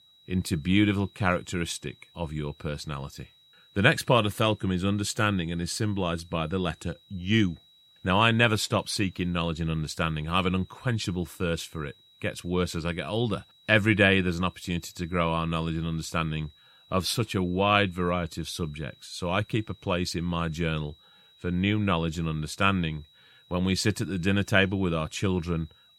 into beautiful characteristic of your personality. The next part of Thelcombe is understanding and is symbolised by the letter U. Now I never stop seeking knowledge and understanding, I've an unquenchable thirst for it. Gets worse as I get older. Every day there's an opportunity to grow our knowledge and understanding of such a wide variety of subjects. So I keep a place in my journal for new knowledge and understanding. When we sit at the dinner table with our children,